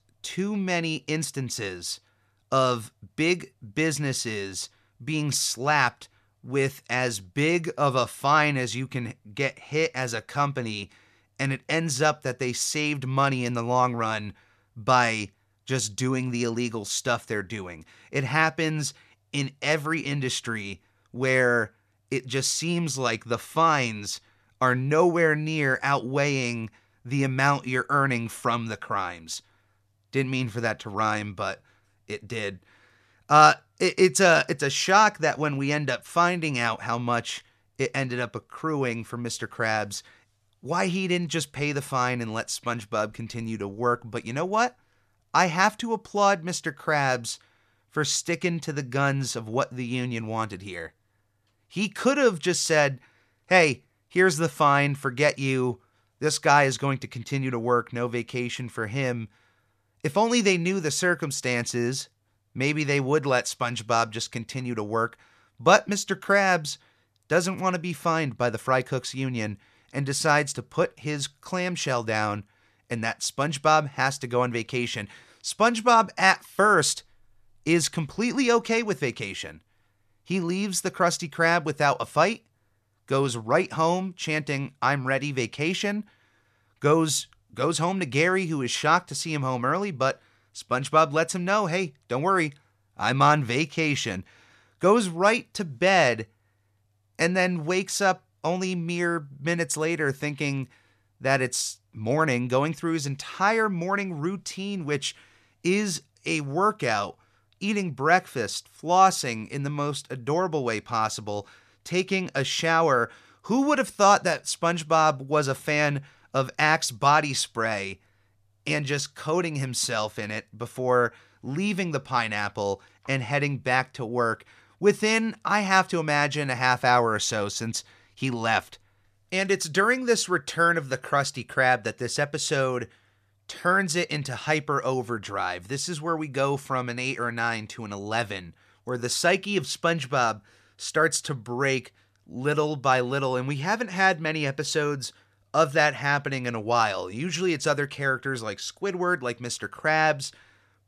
too many instances of big businesses being slapped with as big of a fine as you can get hit as a company. And it ends up that they saved money in the long run by. Just doing the illegal stuff they're doing. It happens in every industry where it just seems like the fines are nowhere near outweighing the amount you're earning from the crimes. Didn't mean for that to rhyme, but it did. Uh, it, it's a it's a shock that when we end up finding out how much it ended up accruing for Mr. Krabs, why he didn't just pay the fine and let SpongeBob continue to work. But you know what? I have to applaud Mr. Krabs for sticking to the guns of what the union wanted here. He could have just said, Hey, here's the fine, forget you. This guy is going to continue to work, no vacation for him. If only they knew the circumstances, maybe they would let SpongeBob just continue to work. But Mr. Krabs doesn't want to be fined by the Fry Cooks Union and decides to put his clamshell down, and that SpongeBob has to go on vacation. SpongeBob at first is completely okay with vacation. He leaves the Krusty Krab without a fight, goes right home chanting I'm ready vacation, goes goes home to Gary who is shocked to see him home early, but SpongeBob lets him know, "Hey, don't worry. I'm on vacation." Goes right to bed and then wakes up only mere minutes later thinking that it's morning, going through his entire morning routine which is a workout, eating breakfast, flossing in the most adorable way possible, taking a shower. Who would have thought that SpongeBob was a fan of Axe body spray and just coating himself in it before leaving the pineapple and heading back to work within, I have to imagine, a half hour or so since he left? And it's during this return of the Krusty Krab that this episode. Turns it into hyper overdrive. This is where we go from an eight or a nine to an 11, where the psyche of SpongeBob starts to break little by little. And we haven't had many episodes of that happening in a while. Usually it's other characters like Squidward, like Mr. Krabs.